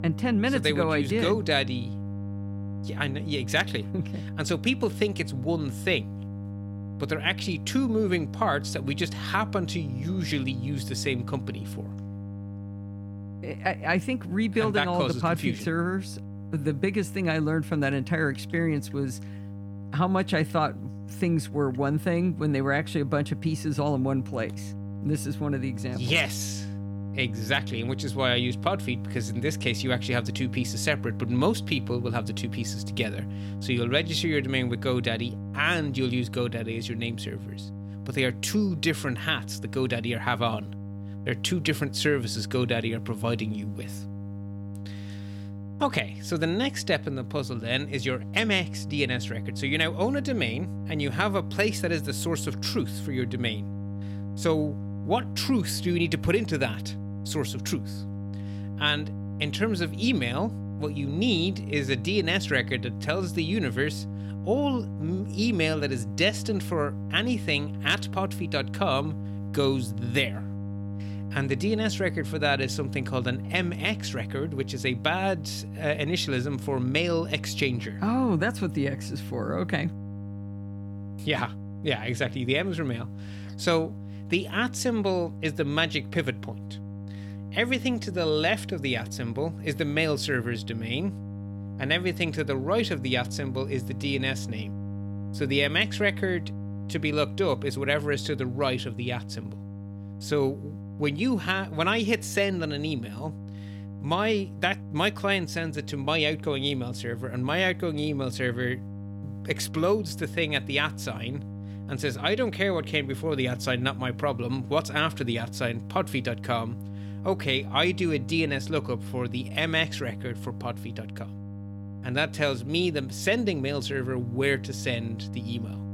And ten minutes ago, I did. So they would yeah, yeah, exactly. Okay. And so people think it's one thing, but there are actually two moving parts that we just happen to usually use the same company for. I, I think rebuilding that all of the PodFeed confusion. servers. The biggest thing I learned from that entire experience was how much I thought things were one thing when they were actually a bunch of pieces all in one place. And this is one of the examples. Yes. Exactly. And which is why I use PodFeed, because in this case you actually have the two pieces separate, but most people will have the two pieces together. So you'll register your domain with GoDaddy and you'll use GoDaddy as your name servers. But they are two different hats that GoDaddy are have on. They're two different services GoDaddy are providing you with. Okay, so the next step in the puzzle then is your MX DNS record. So you now own a domain and you have a place that is the source of truth for your domain. So, what truth do you need to put into that source of truth? And in terms of email, what you need is a DNS record that tells the universe all email that is destined for anything at podfeet.com goes there. And the DNS record for that is something called an MX record, which is a bad uh, initialism for mail exchanger. Oh, that's what the X is for. Okay. Yeah. Yeah. Exactly. The M is for mail. So the at symbol is the magic pivot point. Everything to the left of the at symbol is the mail server's domain, and everything to the right of the at symbol is the DNS name. So the MX record to be looked up is whatever is to the right of the at symbol. So. When, you ha- when I hit send on an email, my, that, my client sends it to my outgoing email server, and my outgoing email server explodes the thing at the at sign and says, I don't care what came before the at sign, not my problem. What's after the at sign? Podfeet.com. Okay, I do a DNS lookup for the MX record for podfeet.com. And that tells me, the sending mail server, where to send the email.